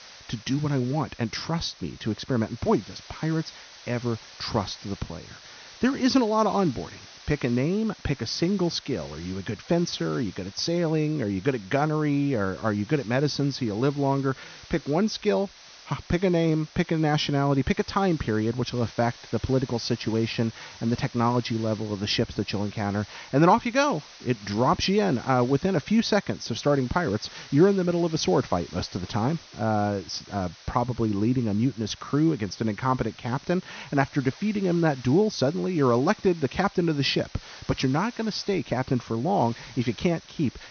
to do what I want and trust me to experiment. And boy, does Pirates ever trust the player? There isn't a lot of onboarding. Pick a name, pick a single skill. Are you a good fencer? Are you good at sailing? Are you good at gunnery? Or are you good at medicine so you live longer? Pick one skill. Pick a name, pick a nationality, pick a time period, which will affect the political situation and the technology level of the ships that you'll encounter, and then off you go. It drops you in uh, within a few seconds of starting Pirates. You're in the middle of a sword fight most of the time, uh, uh, probably leading a mutinous crew against an incompetent captain. And after defeating him, in that duel suddenly you're elected the captain of the ship. But you're not going to stay captain for long if you can't keep